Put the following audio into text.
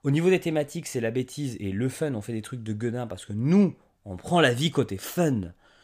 Au niveau des thématiques, c'est la bêtise et le fun. On fait des trucs de guedin parce que nous, on prend la vie côté fun.